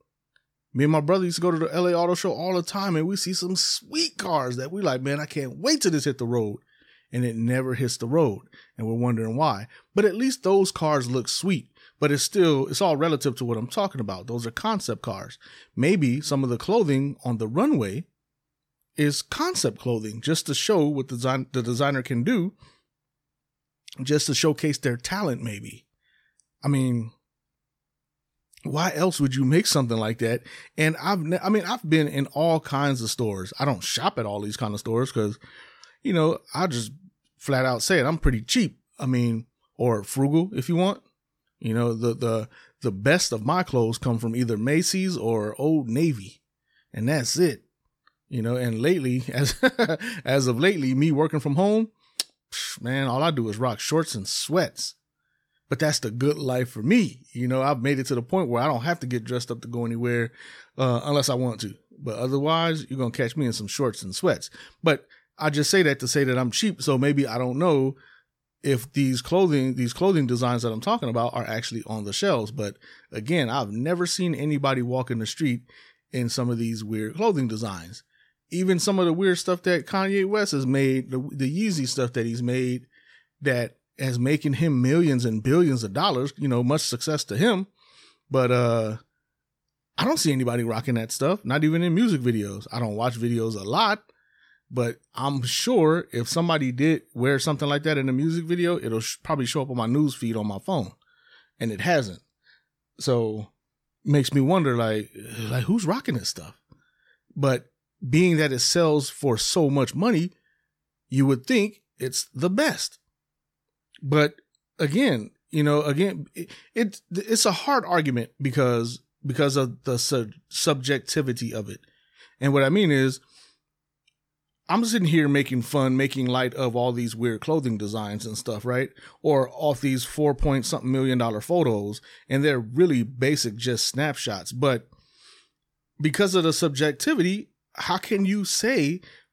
Me and my brother used to go to the LA Auto Show all the time and we see some sweet cars that we like, man, I can't wait till this hit the road and it never hits the road. And we're wondering why, but at least those cars look sweet, but it's still, it's all relative to what I'm talking about. Those are concept cars. Maybe some of the clothing on the runway is concept clothing just to show what the, design, the designer can do, just to showcase their talent. Maybe, I mean, why else would you make something like that? And I've—I ne- mean, I've been in all kinds of stores. I don't shop at all these kind of stores because, you know, I just flat out say it—I'm pretty cheap. I mean, or frugal, if you want. You know, the the the best of my clothes come from either Macy's or Old Navy, and that's it. You know, and lately, as as of lately, me working from home, psh, man, all I do is rock shorts and sweats but that's the good life for me you know i've made it to the point where i don't have to get dressed up to go anywhere uh, unless i want to but otherwise you're going to catch me in some shorts and sweats but i just say that to say that i'm cheap so maybe i don't know if these clothing these clothing designs that i'm talking about are actually on the shelves but again i've never seen anybody walk in the street in some of these weird clothing designs even some of the weird stuff that kanye west has made the, the yeezy stuff that he's made that as making him millions and billions of dollars you know much success to him but uh i don't see anybody rocking that stuff not even in music videos i don't watch videos a lot but i'm sure if somebody did wear something like that in a music video it'll probably show up on my news feed on my phone and it hasn't so makes me wonder like like who's rocking this stuff but being that it sells for so much money you would think it's the best but again, you know again it, it it's a hard argument because because of the su- subjectivity of it and what I mean is, I'm sitting here making fun making light of all these weird clothing designs and stuff right or all these four point something million dollar photos, and they're really basic just snapshots but because of the subjectivity, how can you say